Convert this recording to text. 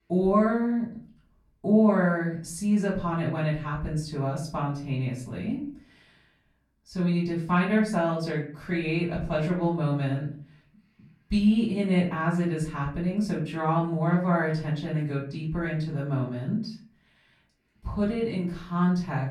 or, or seize upon it when it happens to us spontaneously. So, we need to find ourselves or create a pleasurable moment, be in it as it is happening. So, draw more of our attention and go deeper into the moment. Put it in